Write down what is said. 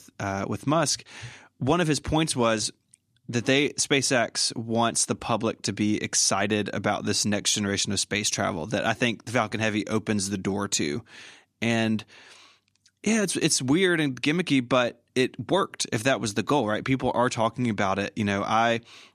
uh, with musk one of his points was that they, SpaceX wants the public to be excited about this next generation of space travel that I think the Falcon Heavy opens the door to. And yeah, it's it's weird and gimmicky, but it worked if that was the goal, right? People are talking about it. You know, I,